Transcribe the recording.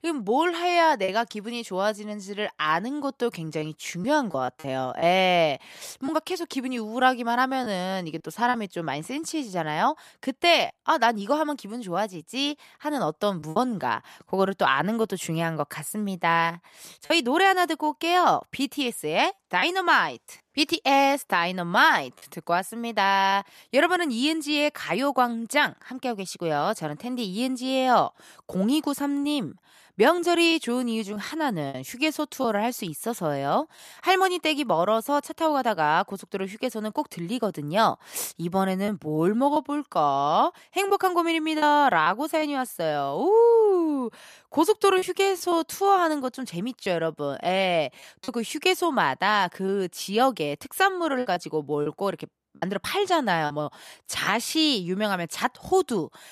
뭘 해야 내가 기분이 좋아지는지를 아는 것도 굉장히 중요한 것 같아요. 에이, 뭔가 계속 기분이 우울하기만 하면은 이게 또 사람이 좀 많이 센치해지잖아요. 그때 아난 이거 하면 기분 좋아지지 하는 어떤 무언가 그거를 또 아는 것도 중요한 것 같습니다. 저희 노래 하나 듣고 올게요, BTS의 'Dynamite'. BTS 다이너마이트 듣고 왔습니다. 여러분은 ENG의 가요광장 함께하고 계시고요. 저는 텐디 ENG예요. 0293님. 명절이 좋은 이유 중 하나는 휴게소 투어를 할수 있어서예요. 할머니 댁이 멀어서 차 타고 가다가 고속도로 휴게소는 꼭 들리거든요. 이번에는 뭘 먹어볼까? 행복한 고민입니다. 라고 사연이 왔어요. 오! 고속도로 휴게소 투어하는 것좀 재밌죠, 여러분. 예. 또그 휴게소마다 그 지역에 특산물을 가지고 뭘꼬 이렇게 만들어 팔잖아요 뭐~ 자시 유명하면 잣 호두